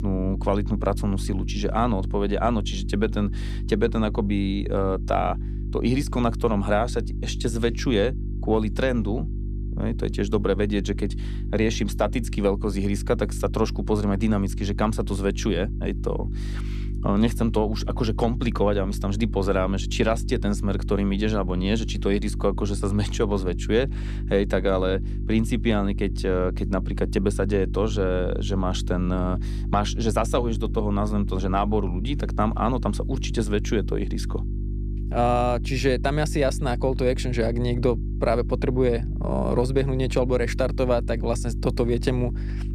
kvalitnú pracovnú silu. Čiže áno, odpovede áno. Čiže tebe ten, tebe ten akoby tá, to ihrisko, na ktorom hráš, sa ešte zväčšuje kvôli trendu. Hej, to je tiež dobre vedieť, že keď riešim staticky veľkosť ihriska, tak sa trošku pozrieme dynamicky, že kam sa to zväčšuje. Hej, to, Nechcem to už akože komplikovať, a my sa tam vždy pozeráme, že či rastie ten smer, ktorým ideš, alebo nie, že či to ihrisko akože sa zmenšuje alebo zväčšuje. Hej, tak ale principiálne, keď, keď napríklad tebe sa deje to, že, že, máš ten, máš, že zasahuješ do toho, nazvem to, že náboru ľudí, tak tam áno, tam sa určite zväčšuje to ihrisko. Čiže tam je asi jasná call to action, že ak niekto práve potrebuje rozbiehnúť niečo alebo reštartovať, tak vlastne toto viete mu